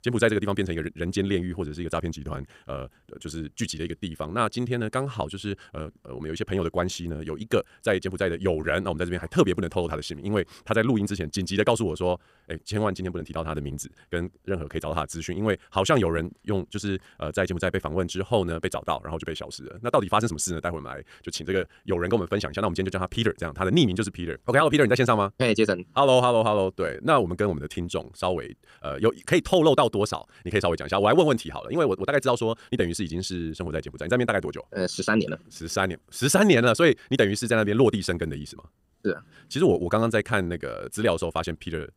柬埔寨这个地方变成一个人人间炼狱，或者是一个诈骗集团，呃。就是聚集的一个地方。那今天呢，刚好就是呃呃，我们有一些朋友的关系呢，有一个在柬埔寨的友人。那我们在这边还特别不能透露他的姓名，因为他在录音之前紧急的告诉我说、欸：“千万今天不能提到他的名字。”跟任何可以找到他的资讯，因为好像有人用，就是呃，在柬埔寨被访问之后呢，被找到，然后就被消失了。那到底发生什么事呢？待会儿我们来就请这个有人跟我们分享一下。那我们今天就叫他 Peter，这样他的匿名就是 Peter。OK，Hello、okay, Peter，你在线上吗？嘿、hey,，杰森，Hello，Hello，Hello hello,。对，那我们跟我们的听众稍微呃有可以透露到多少？你可以稍微讲一下，我来问问题好了，因为我我大概知道说你等于是已经是生活在柬埔寨，你在那边大概多久？呃，十三年了。十三年，十三年了，所以你等于是在那边落地生根的意思吗？是啊。其实我我刚刚在看那个资料的时候，发现 Peter